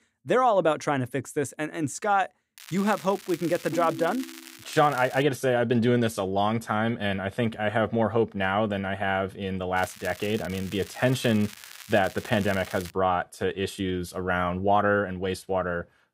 They're all about trying to fix this. And and Scott, you have hope we can get the job done? John, I, I gotta say, I've been doing this a long time, and I think I have more hope now than I have in the last decade. I mean, the attention that the pandemic has brought to issues around water and wastewater